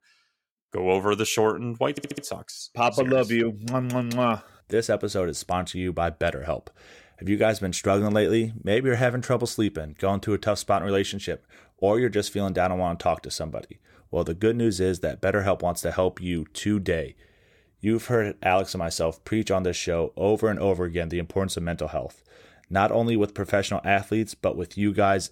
go over the shortened White socks. Papa, series. love you. Mwah, mwah, mwah. This episode is sponsored to you by BetterHelp. Have you guys been struggling lately? Maybe you're having trouble sleeping, going through a tough spot in a relationship, or you're just feeling down and want to talk to somebody. Well, the good news is that BetterHelp wants to help you today. You've heard Alex and myself preach on this show over and over again the importance of mental health, not only with professional athletes, but with you guys